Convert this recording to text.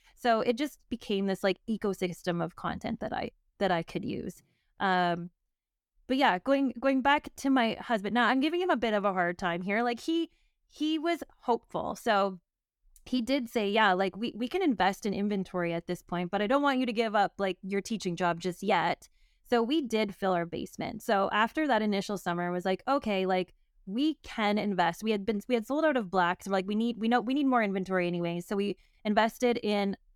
so it just became this like ecosystem of content that i that i could use um but yeah going going back to my husband now i'm giving him a bit of a hard time here like he he was hopeful so he did say yeah like we we can invest in inventory at this point but i don't want you to give up like your teaching job just yet so we did fill our basement so after that initial summer it was like okay like we can invest. we had been we had sold out of black, so we're like we need we know we need more inventory anyway. So we invested in